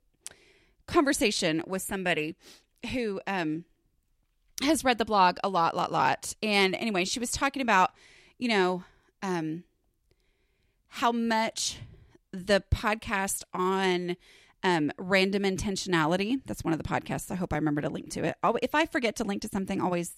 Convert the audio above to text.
conversation with somebody who um, has read the blog a lot, lot, lot. And anyway, she was talking about, you know, um, how much the podcast on um, random intentionality. That's one of the podcasts. I hope I remember to link to it. I'll, if I forget to link to something, always